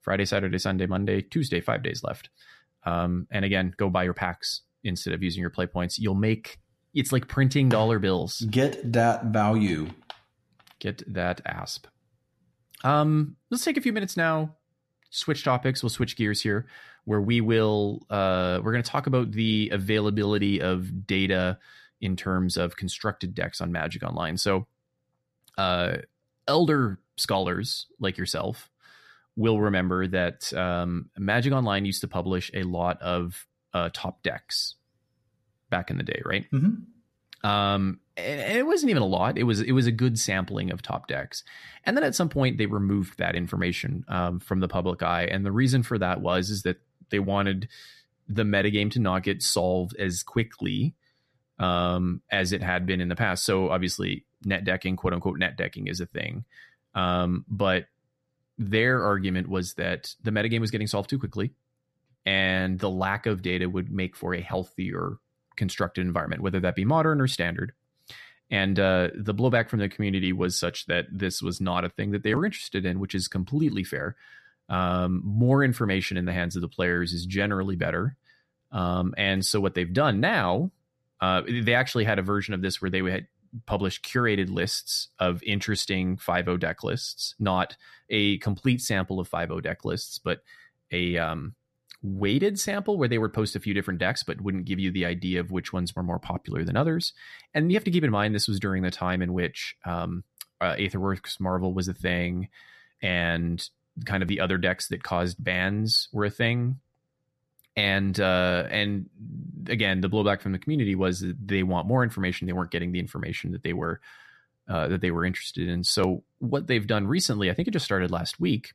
Friday, Saturday, Sunday, Monday, Tuesday, five days left. Um, and again, go buy your packs instead of using your play points. You'll make it's like printing dollar bills. Get that value. Get that asp. Um, let's take a few minutes now, switch topics, we'll switch gears here, where we will uh we're gonna talk about the availability of data in terms of constructed decks on Magic Online. So uh elder scholars like yourself. Will remember that um, Magic Online used to publish a lot of uh, top decks back in the day, right? Mm-hmm. Um, and it wasn't even a lot; it was it was a good sampling of top decks. And then at some point, they removed that information um, from the public eye. And the reason for that was is that they wanted the metagame to not get solved as quickly um, as it had been in the past. So obviously, net decking, quote unquote, net decking is a thing, um, but. Their argument was that the metagame was getting solved too quickly, and the lack of data would make for a healthier constructed environment, whether that be modern or standard. And uh, the blowback from the community was such that this was not a thing that they were interested in, which is completely fair. Um, more information in the hands of the players is generally better. Um, and so, what they've done now, uh, they actually had a version of this where they had published curated lists of interesting 5 o deck lists not a complete sample of 5 o deck lists but a um, weighted sample where they would post a few different decks but wouldn't give you the idea of which ones were more popular than others and you have to keep in mind this was during the time in which um, uh, aetherworks marvel was a thing and kind of the other decks that caused bans were a thing and, uh, and again, the blowback from the community was that they want more information. They weren't getting the information that they were, uh, that they were interested in. So what they've done recently, I think it just started last week